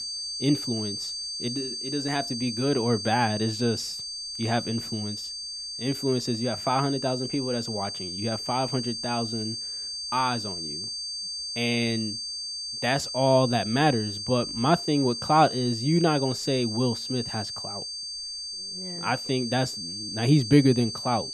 influence. It it doesn't have to be good or bad. It's just you have influence. Influence is you have five hundred thousand people that's watching. You have five hundred thousand eyes on you and that's all that matters but my thing with clout is you're not gonna say will smith has clout yeah. i think that's now he's bigger than clout